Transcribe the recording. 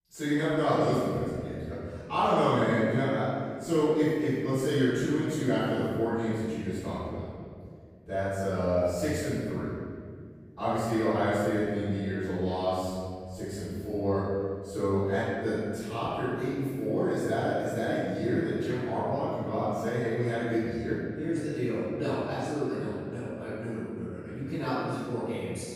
so you never know how those defensive games go i don't know man you know uh, so if if let's say you're two and two after the four games that you just talked about that's uh, six and three obviously ohio state at the end of the year is a loss six and four so at the top, you're eight and four. Is that, a, is that a year that Jim Harbaugh can go out and say, hey, we had a good year? Here's the deal. No, absolutely not. No, I, no, no, no, no. You cannot lose four games